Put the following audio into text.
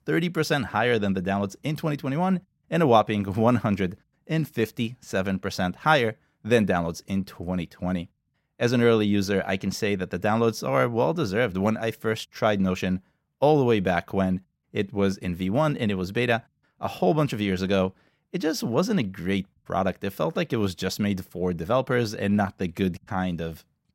30% higher than the downloads in 2021 and a whopping 157% higher than downloads in 2020. As an early user, I can say that the downloads are well deserved. When I first tried Notion all the way back when it was in V1 and it was beta a whole bunch of years ago, it just wasn't a great product. It felt like it was just made for developers and not the good kind of